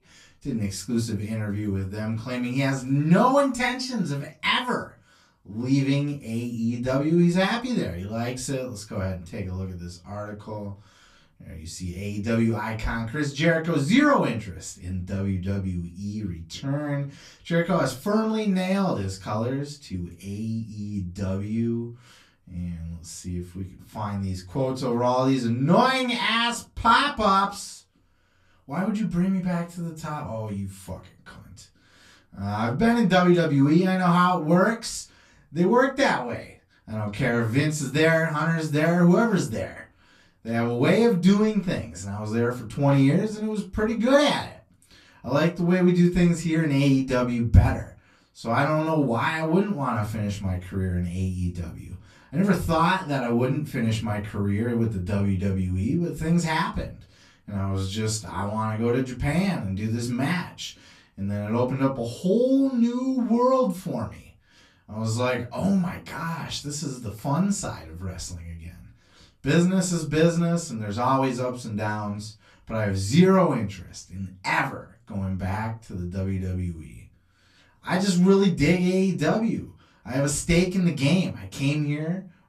did an exclusive interview with them, claiming he has no intentions of ever leaving AEW. He's happy there. He likes it. Let's go ahead and take a look at this article. There you see AEW icon Chris Jericho, zero interest in WWE return. Jericho has firmly nailed his colors to AEW. And let's see if we can find these quotes over all these annoying ass pop ups. Why would you bring me back to the top? Oh, you fucking cunt. Uh, I've been in WWE. I know how it works. They work that way. I don't care if Vince is there, Hunter's there, whoever's there. They have a way of doing things. And I was there for 20 years and it was pretty good at it. I like the way we do things here in AEW better. So I don't know why I wouldn't want to finish my career in AEW. I never thought that I wouldn't finish my career with the WWE, but things happened. And I was just, I want to go to Japan and do this match. And then it opened up a whole new world for me. I was like, oh my gosh, this is the fun side of wrestling again. Business is business and there's always ups and downs. But I have zero interest in ever going back to the WWE. I just really dig AEW, I have a stake in the game. I came here.